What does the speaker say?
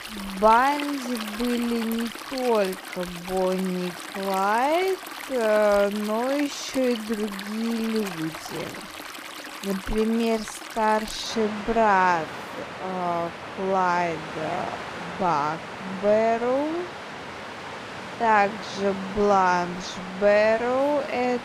В банде были не только Бонни и Клайд, но еще и другие люди. Например, старший брат Клайда Бак Бэру, также Бланш Бэру –